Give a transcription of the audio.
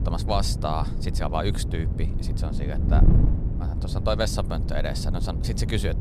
vastaan. Sitten se on vain yksi tyyppi. Ja sitten se on sillä, että tuossa on toi vessapönttö edessä. sitten se kysyy,